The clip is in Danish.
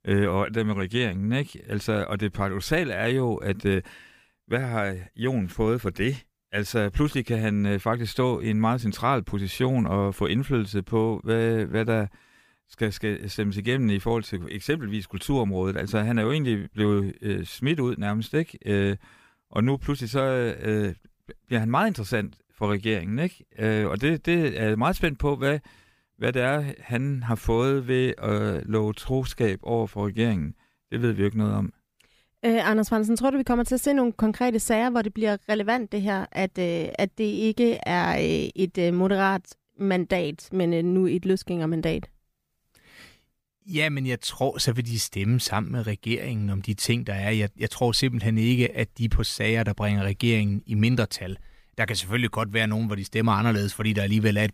øh, og den med regeringen, ikke? Altså, og det paradoxale er jo, at øh, hvad har Jon fået for det? Altså pludselig kan han øh, faktisk stå i en meget central position, og få indflydelse på, hvad, hvad der skal, skal stemmes igennem i forhold til eksempelvis kulturområdet. Altså han er jo egentlig blevet øh, smidt ud nærmest, ikke? Øh, og nu pludselig så øh, bliver han meget interessant for regeringen, ikke? Øh, og det, det er meget spændt på, hvad hvad der er han har fået ved at love troskab over for regeringen. Det ved vi jo ikke noget om. Æh, Anders Frandsen, tror du, vi kommer til at se nogle konkrete sager, hvor det bliver relevant det her, at, at det ikke er et moderat mandat, men nu et løsgængermandat? Ja, men jeg tror, så vil de stemme sammen med regeringen om de ting, der er. Jeg, jeg tror simpelthen ikke, at de på sager, der bringer regeringen i mindretal. Der kan selvfølgelig godt være nogen, hvor de stemmer anderledes, fordi der alligevel er et